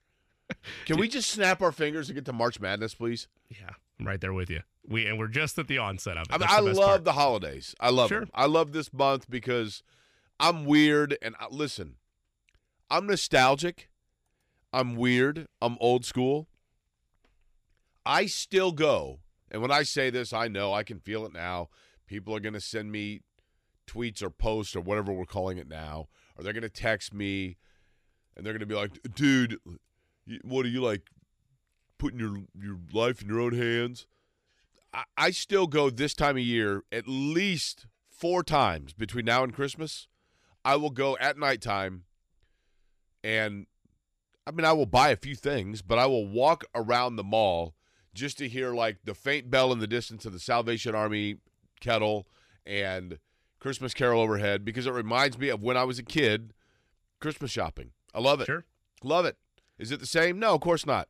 Can Dude, we just snap our fingers and get to March Madness, please? Yeah, I'm right there with you. We and we're just at the onset of it. I, mean, I the love part. the holidays. I love. Sure. Them. I love this month because I'm weird. And I, listen, I'm nostalgic. I'm weird. I'm old school. I still go, and when I say this, I know I can feel it now. People are going to send me tweets or posts or whatever we're calling it now, or they're going to text me and they're going to be like, dude, what are you like putting your, your life in your own hands? I, I still go this time of year at least four times between now and Christmas. I will go at nighttime, and I mean, I will buy a few things, but I will walk around the mall just to hear like the faint bell in the distance of the salvation army kettle and christmas carol overhead because it reminds me of when i was a kid christmas shopping i love it sure. love it is it the same no of course not